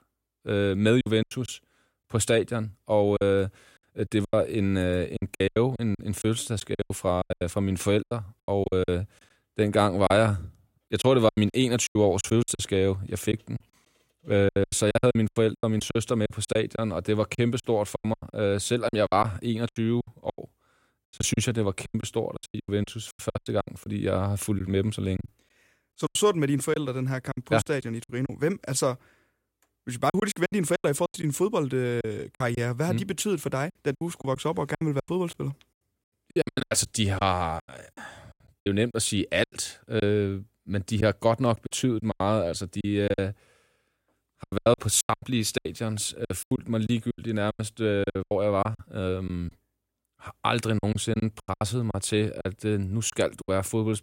med Juventus på stadion, og det var en en gave, en en fødselsdagsgave fra mine forældre, og Dengang var jeg... Jeg tror, det var min 21-års fødselsdagsgave. Jeg fik den. Så jeg havde mine forældre og min søster med på stadion, og det var kæmpestort for mig. Selvom jeg var 21 år, så synes jeg, det var kæmpestort at se Juventus for første gang, fordi jeg har fulgt med dem så længe. Så du så den med dine forældre, den her kamp på ja. stadion i Torino. Hvem, altså... Hvis vi bare hurtigt skal vende dine forældre i forhold til din fodboldkarriere, hvad har mm. de betydet for dig, da du skulle vokse op og gerne ville være fodboldspiller? Jamen altså, de har... Det er jo nemt at sige alt, øh, men de har godt nok betydet meget. Altså de øh, har været på samtlige stadions, øh, fulgt mig ligegyldigt nærmest, øh, hvor jeg var. Øh, har aldrig nogensinde presset mig til, at øh, nu skal du være